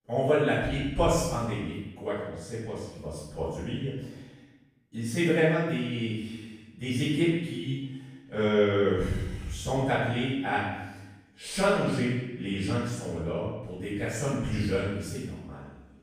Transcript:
on va l'appeler post-pandémique, quoiqu'on ne sait pas ce qui va se produire, et c'est vraiment des des équipes qui euh, sont appelées à changer les gens qui sont là pour des personnes plus jeunes. Et c'est normal.